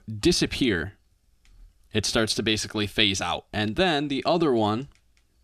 disappear. It starts to basically phase out. And then the other one